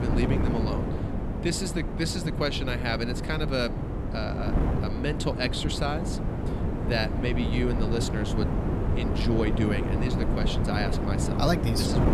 in leaving them alone? This is the, this is the question I have, and it's kind of a, a, a mental exercise that maybe you and the listeners would enjoy doing. And these are the questions I ask myself. I like these.